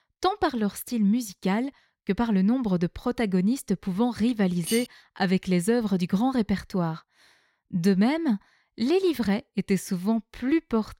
tant par leur style musical, que par le nombre de protagonistes pouvant rivaliser avec les œuvres du grand répertoire. De même, les livrets étaient souvent plus